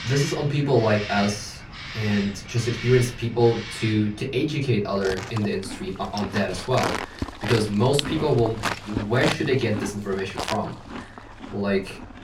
this is this is on people like us and just experienced people to to educate other in the industry on that as well, because most people will where should they get this information from? Like